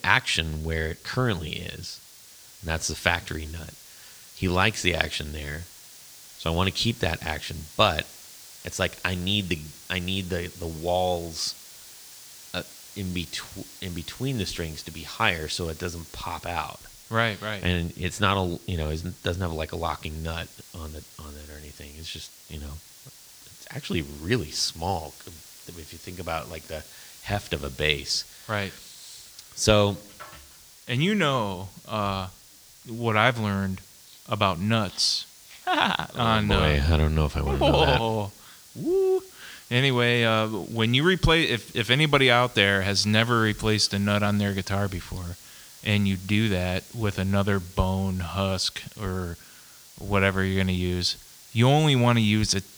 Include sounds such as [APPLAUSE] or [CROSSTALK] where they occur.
action where it currently is and that's the factory nut he likes the action there so I want to keep that action but it's like I need the I need the the walls uh, in, betwe- in between the strings to be higher so it doesn't pop out Right, right. And it's not a, you know, it doesn't have like a locking nut on the on it or anything. It's just, you know, it's actually really small if you think about like the heft of a bass. Right. So, and you know uh, what I've learned about nuts. [LAUGHS] oh on, boy, uh, I don't know if I want to do oh, that. Woo. Anyway, uh, when you replace, if, if anybody out there has never replaced a nut on their guitar before, and you do that with another bone husk or whatever you're gonna use. You only want to use a